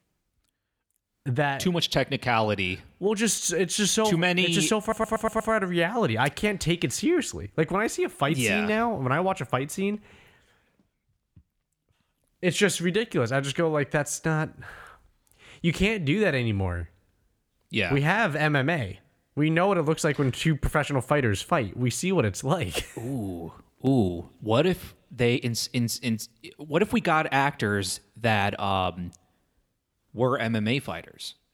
That too much technicality. Well, just it's just so too many- It's just so far out of reality. I can't take it seriously. Like when I see a fight yeah. scene now, when I watch a fight scene it's just ridiculous i just go like that's not you can't do that anymore yeah we have mma we know what it looks like when two professional fighters fight we see what it's like ooh ooh what if they ins- ins- ins- what if we got actors that um were mma fighters